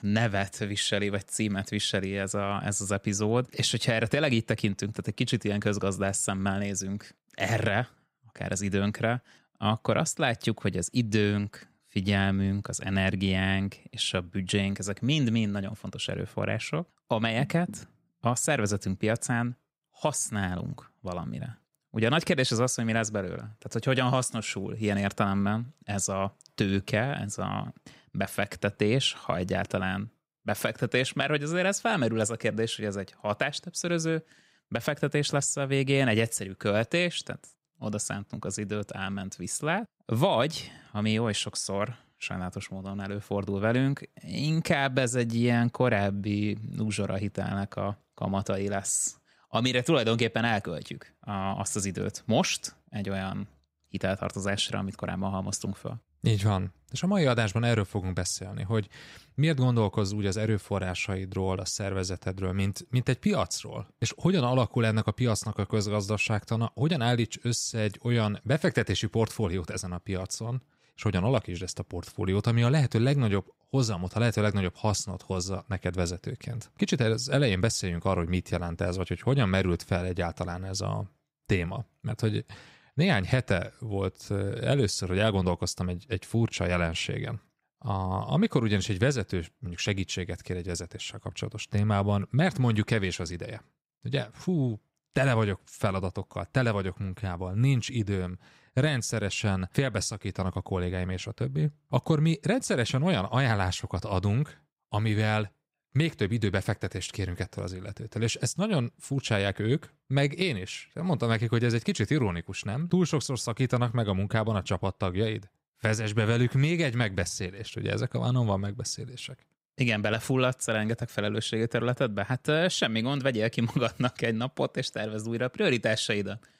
nevet viseli, vagy címet viseli ez, a, ez az epizód. És hogyha erre tényleg így tekintünk, tehát egy kicsit ilyen közgazdás szemmel nézünk erre, akár az időnkre, akkor azt látjuk, hogy az időnk, figyelmünk, az energiánk és a büdzsénk, ezek mind-mind nagyon fontos erőforrások, amelyeket a szervezetünk piacán, használunk valamire. Ugye a nagy kérdés az az, hogy mi lesz belőle. Tehát, hogy hogyan hasznosul ilyen értelemben ez a tőke, ez a befektetés, ha egyáltalán befektetés, mert hogy azért ez felmerül ez a kérdés, hogy ez egy hatást többszöröző befektetés lesz a végén, egy egyszerű költés, tehát oda szántunk az időt, elment vissza. vagy, ami oly sokszor sajnálatos módon előfordul velünk, inkább ez egy ilyen korábbi núzsorahitelnek hitelnek a kamatai lesz amire tulajdonképpen elköltjük azt az időt most, egy olyan hiteltartozásra, amit korábban halmoztunk fel. Így van. És a mai adásban erről fogunk beszélni, hogy miért gondolkozz úgy az erőforrásaidról, a szervezetedről, mint, mint egy piacról? És hogyan alakul ennek a piacnak a közgazdaságtana? Hogyan állíts össze egy olyan befektetési portfóliót ezen a piacon, és hogyan alakítsd ezt a portfóliót, ami a lehető legnagyobb hozamot, a lehető legnagyobb hasznot hozza neked vezetőként. Kicsit az elején beszéljünk arról, hogy mit jelent ez, vagy hogy hogyan merült fel egyáltalán ez a téma. Mert hogy néhány hete volt először, hogy elgondolkoztam egy, egy furcsa jelenségen. A, amikor ugyanis egy vezető, mondjuk segítséget kér egy vezetéssel kapcsolatos témában, mert mondjuk kevés az ideje. Ugye, fú, tele vagyok feladatokkal, tele vagyok munkával, nincs időm, rendszeresen félbeszakítanak a kollégáim és a többi, akkor mi rendszeresen olyan ajánlásokat adunk, amivel még több időbefektetést kérünk ettől az illetőtől. És ezt nagyon furcsálják ők, meg én is. Én mondtam nekik, hogy ez egy kicsit ironikus, nem? Túl sokszor szakítanak meg a munkában a csapattagjaid. Vezess be velük még egy megbeszélést. Ugye ezek a vánon van megbeszélések. Igen, belefulladsz a rengeteg felelősségi területedbe? Hát semmi gond, vegyél ki magadnak egy napot, és tervezd újra a prioritásaidat.